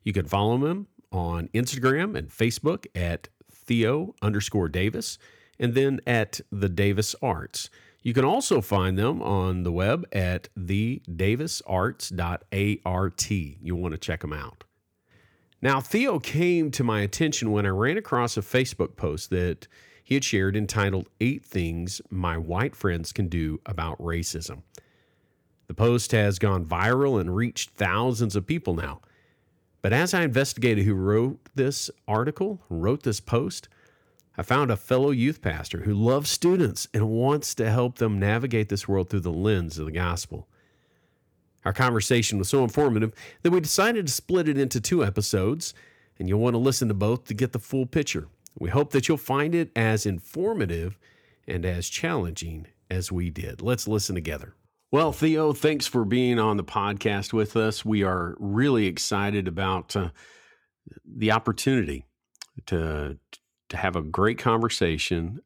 You can follow him on Instagram and Facebook at Theo underscore Davis, and then at The Davis Arts. You can also find them on the web at thedavisarts.art. You'll want to check them out. Now, Theo came to my attention when I ran across a Facebook post that he had shared entitled Eight Things My White Friends Can Do About Racism. The post has gone viral and reached thousands of people now. But as I investigated who wrote this article, who wrote this post, I found a fellow youth pastor who loves students and wants to help them navigate this world through the lens of the gospel. Our conversation was so informative that we decided to split it into two episodes, and you'll want to listen to both to get the full picture. We hope that you'll find it as informative and as challenging as we did. Let's listen together. Well, Theo, thanks for being on the podcast with us. We are really excited about uh, the opportunity to, to have a great conversation